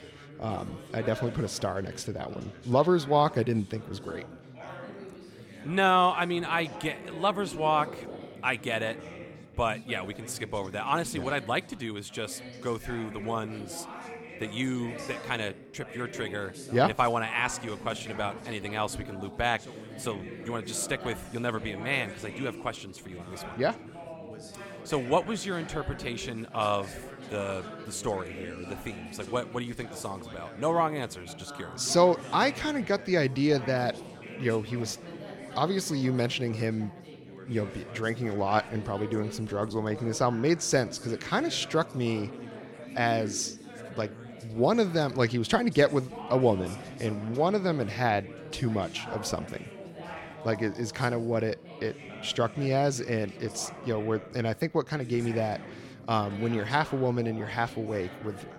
um, i definitely put a star next to that one lover's walk i didn't think was great No, I mean I get "Lovers Walk." I get it, but yeah, we can skip over that. Honestly, what I'd like to do is just go through the ones that you that kind of tripped your trigger. Yeah. If I want to ask you a question about anything else, we can loop back. So you want to just stick with "You'll Never Be a Man" because I do have questions for you on this one. Yeah. So, what was your interpretation of the the story here or the themes? Like, what what do you think the song's about? No wrong answers. Just curious. So I kind of got the idea that you know he was. Obviously, you mentioning him, you know, drinking a lot and probably doing some drugs while making this album made sense because it kind of struck me as like one of them, like he was trying to get with a woman, and one of them had had too much of something. Like it, is kind of what it it struck me as, and it's you know where, and I think what kind of gave me that um, when you're half a woman and you're half awake with